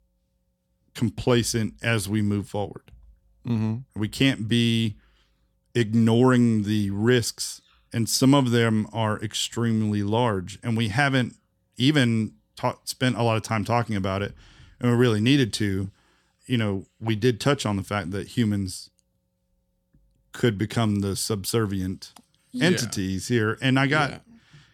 complacent as we move forward. Mm-hmm. We can't be ignoring the risks. And some of them are extremely large. And we haven't even ta- spent a lot of time talking about it. And we really needed to. You know, we did touch on the fact that humans. Could become the subservient entities yeah. here. And I got